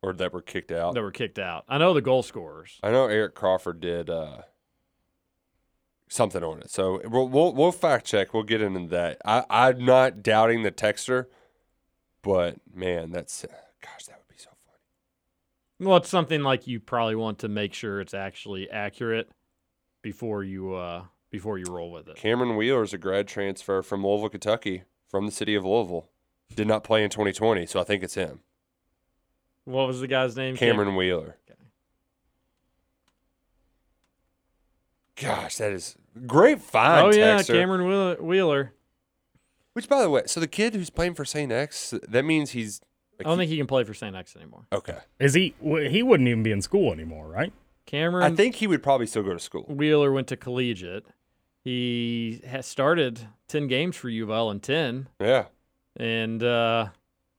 or that were kicked out. That were kicked out. I know the goal scorers. I know Eric Crawford did. Uh... Something on it, so we'll, we'll we'll fact check. We'll get into that. I I'm not doubting the texture, but man, that's uh, gosh, that would be so funny. Well, it's something like you probably want to make sure it's actually accurate before you uh before you roll with it. Cameron Wheeler is a grad transfer from Louisville, Kentucky, from the city of Louisville. Did not play in 2020, so I think it's him. What was the guy's name? Cameron, Cameron- Wheeler. Gosh, that is great find. Oh, yeah, texter. Cameron Wheeler. Which, by the way, so the kid who's playing for St. X, that means he's. Like, I don't he, think he can play for St. X anymore. Okay. is He well, He wouldn't even be in school anymore, right? Cameron. I think he would probably still go to school. Wheeler went to collegiate. He has started 10 games for Uval in 10. Yeah. And.